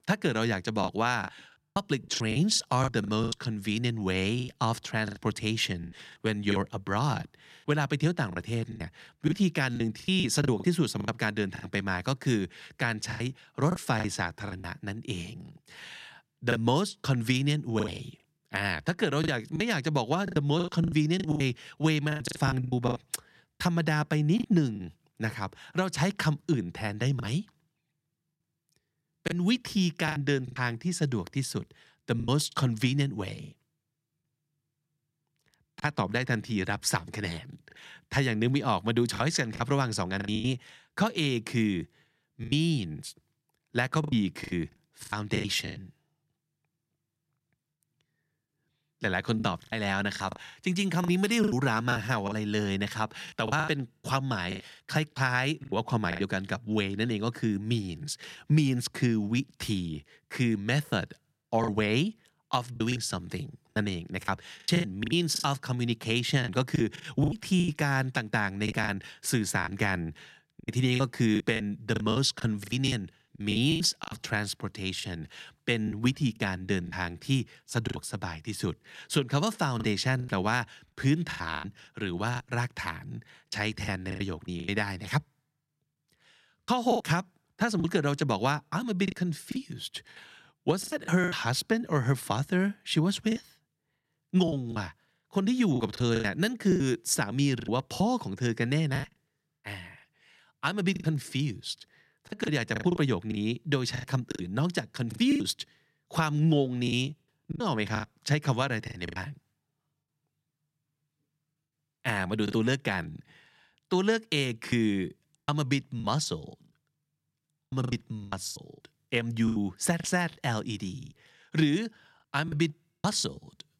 ถ้าเกิดเราอยากจะบอกว่า Public trains are the most convenient way of transportation when you're abroad เวลาไปเที่ยวต่างประเทศเนี่ยวิธีการหนึ่งที่สะดวกที่สุดสำหรับการเดินทางไปมาก็คือการใช้รถไฟสาธารณะนั่นเอง the most convenient way อ่าถ้าเกิดเราอยากไม่อยากจะบอกว่า the most convenient way way มันอาจจะฟังดูแบบธรรมดาไปนิดหนึ่งนะครับเราใช้คำอื่นแทนได้ไหมเป็นวิธีการเดินทางที่สะดวกที่สุด the most convenient way ถ้าตอบได้ทันทีรับ3คะแนนถ้าอย่างนึ่งไม่ออกมาดูช้อยส์กันครับระหว่างสองอันนี้ข้อ A คือ means และข้อ B คือ foundation หลายๆคนตอบได้แล้วนะครับจริงๆคำนี้ไม่ได้หรูหรามาห่าอะไรเลยนะครับแต่ว่าเป็นความหมายคล้ายๆหรือว่าความหมายเดียวกันกับ way นั่นเองก็คือ means means คือวิธีคือ method or way of doing something นั่นเองนะครับเช่น means of communication ก็คือวิธีการต่างๆในการสื่อสารกันในที่นี้ก็คือเป็น the most convenient means of transportation เป็นวิธีการเดินทางที่สะดวกสบายที่สุดส่วนคาว่า foundation แปลว่าพื้นฐานหรือว่ารากฐานใช้แทนในประโยคนี้ไม่ได้นะครับข้อ6ครับถ้าสมมุติเกิดเราจะบอกว่า I'm a bit confused Was that her husband or her father she was with งงว่ะคนที่อยู่กับเธอเนี่ยนั่นคือสามีหรือว่าพ่อของเธอกันแน่นะ I'm a bit confused ถ้าเกิดอยากจะพูดประโยคนี้โดยใช้คำอื่นนอกจาก confused ความงงนี้นึกออกไหมครับใช้คำว่าอะไรแทนในบ้างอา่มมาดูตัวเลือกกันตัวเลือก A คือ I'm a bit m u s c l e d I'm a bit m u s c l e d M U z z L E D หรือ I'm a bit puzzled